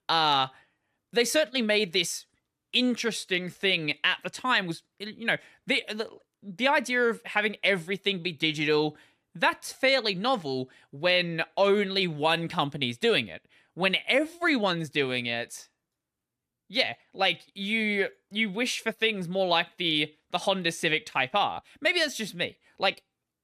uh they certainly made this interesting thing at the time was you know, the, the the idea of having everything be digital, that's fairly novel when only one company's doing it. When everyone's doing it, yeah, like you you wish for things more like the the Honda Civic type R. Maybe that's just me. Like,